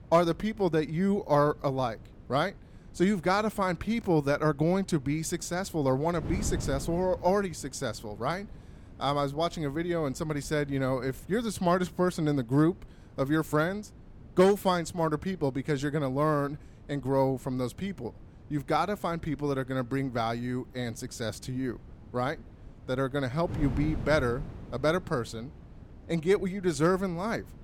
are the people that you are alike right so you've got to find people that are going to be successful or want to be successful or already successful right I was watching a video and somebody said, You know, if you're the smartest person in the group of your friends, go find smarter people because you're going to learn and grow from those people. You've got to find people that are going to bring value and success to you, right? That are going to help you be better, a better person, and get what you deserve in life.